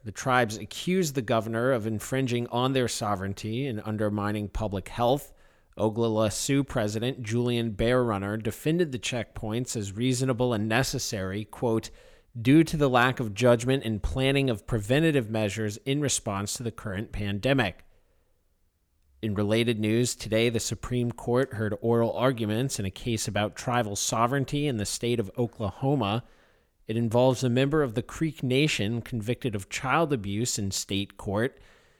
the tribes accused the governor of infringing on their sovereignty and undermining public health. oglala sioux president julian bear runner defended the checkpoints as reasonable and necessary, quote. Due to the lack of judgment and planning of preventative measures in response to the current pandemic. In related news today, the Supreme Court heard oral arguments in a case about tribal sovereignty in the state of Oklahoma. It involves a member of the Creek Nation convicted of child abuse in state court.